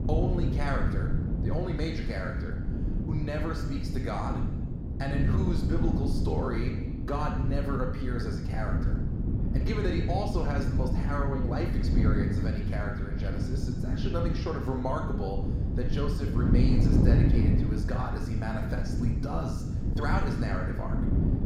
only character, the only major character, who never speaks to God and in whose biblical story, God never appears as a character. And given that he also has the most harrowing life experience of any character in Genesis, it's actually nothing short of remarkable that Joseph remains as dedicated to his God as he manifestly does throughout his narrative arc.